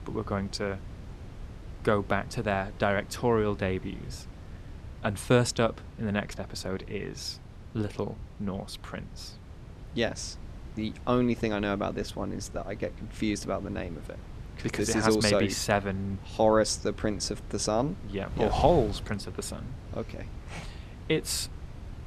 but we're going to go back to their directorial debuts, and first up in the next episode is Little Norse Prince. Yes, the only thing I know about this one is that I get confused about the name of it because this it has is maybe seven Horus, the Prince of the Sun. Yeah, yeah. or Halls, Prince of the Sun. Okay, it's.